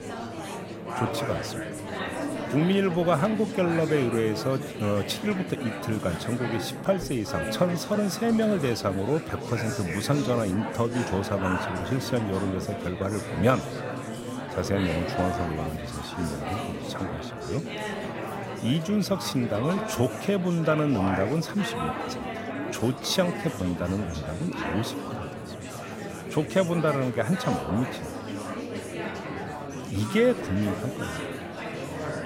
좋지가 않습니다. 국민일보가 한국결럽에 의뢰해서 7일부터 이틀간 전국의 18세 이상 1033명을 대상으로 100% 무선전화 인터뷰 조사 방식으로 실시한 여론조사 결과를 보면 자세한 내용은 중앙선거여론조사심의원 홈페이지 참고하시고요. 이준석 신당을 좋게 본다는 응답은 32%. 좋지 않게 본다는 응답은 50%였습니다. 좋게 본다는 게 한참 못 미치는 거죠. 이게 국민 평가입니다.